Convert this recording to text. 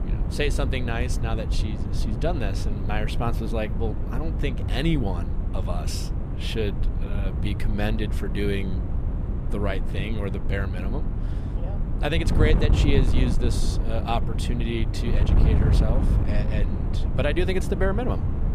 you know say something nice now that she's she's done this and my response was like well i don't think anyone of us should uh, be commended for doing the right thing or the bare minimum yeah i think it's great that she has used this uh, opportunity to educate herself and, and but i do think it's the bare minimum